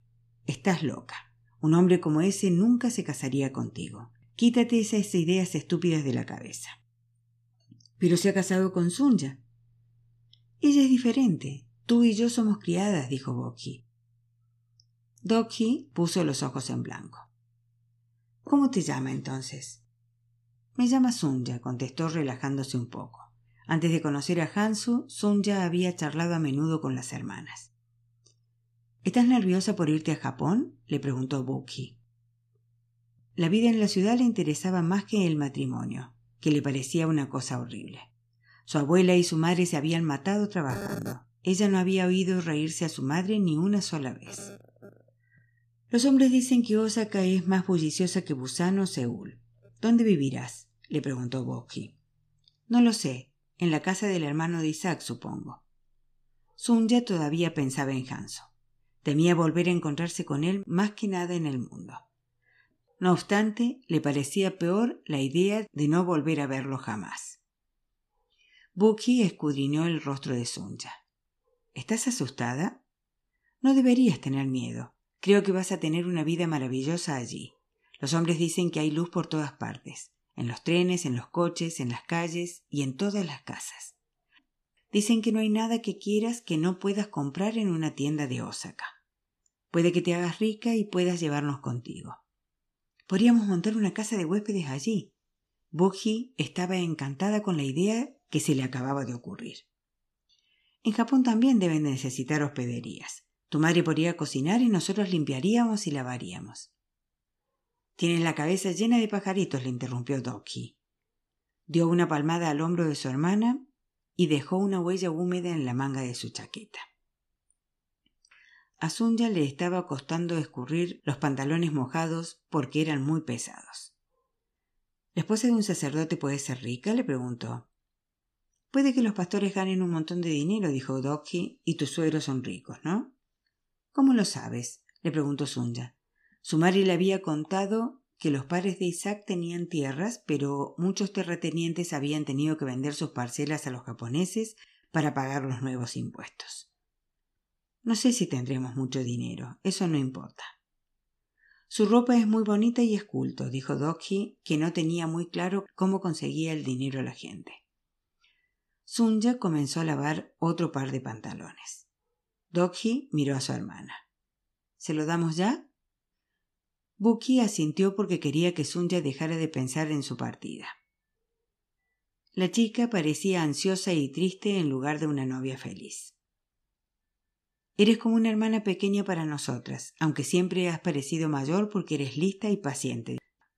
Estás loca. Un hombre como ese nunca se casaría contigo. Quítate esas ideas estúpidas de la cabeza. Pero se ha casado con Sunya. Ella es diferente. Tú y yo somos criadas, dijo Bucky. Doki puso los ojos en blanco. ¿Cómo te llama entonces? Me llama Sunja, contestó relajándose un poco. Antes de conocer a Hansu, Sunja había charlado a menudo con las hermanas. ¿Estás nerviosa por irte a Japón? le preguntó Buki. La vida en la ciudad le interesaba más que el matrimonio, que le parecía una cosa horrible. Su abuela y su madre se habían matado trabajando. Ella no había oído reírse a su madre ni una sola vez. Los hombres dicen que Osaka es más bulliciosa que Busan o Seúl. ¿Dónde vivirás? le preguntó Bokki. No lo sé. En la casa del hermano de Isaac, supongo. Sunya todavía pensaba en Hanso. Temía volver a encontrarse con él más que nada en el mundo. No obstante, le parecía peor la idea de no volver a verlo jamás. Bokki escudriñó el rostro de Sunya. ¿Estás asustada? No deberías tener miedo. Creo que vas a tener una vida maravillosa allí. Los hombres dicen que hay luz por todas partes, en los trenes, en los coches, en las calles y en todas las casas. Dicen que no hay nada que quieras que no puedas comprar en una tienda de Osaka. Puede que te hagas rica y puedas llevarnos contigo. Podríamos montar una casa de huéspedes allí. Buggy estaba encantada con la idea que se le acababa de ocurrir. En Japón también deben necesitar hospederías. Tu madre podría cocinar y nosotros limpiaríamos y lavaríamos. Tienen la cabeza llena de pajaritos, le interrumpió Doki. Dio una palmada al hombro de su hermana y dejó una huella húmeda en la manga de su chaqueta. A Sunya le estaba costando escurrir los pantalones mojados porque eran muy pesados. -¿La esposa de un sacerdote puede ser rica? -le preguntó. -Puede que los pastores ganen un montón de dinero -dijo Doki, y tus suegros son ricos, ¿no? -¿Cómo lo sabes? -le preguntó Sunya. Su madre le había contado que los padres de Isaac tenían tierras, pero muchos terratenientes habían tenido que vender sus parcelas a los japoneses para pagar los nuevos impuestos. No sé si tendremos mucho dinero, eso no importa. Su ropa es muy bonita y esculto, dijo Dogi, que no tenía muy claro cómo conseguía el dinero a la gente. Sunja comenzó a lavar otro par de pantalones. Dogi miró a su hermana. ¿Se lo damos ya? Buki asintió porque quería que Sunya dejara de pensar en su partida. La chica parecía ansiosa y triste en lugar de una novia feliz. Eres como una hermana pequeña para nosotras, aunque siempre has parecido mayor porque eres lista y paciente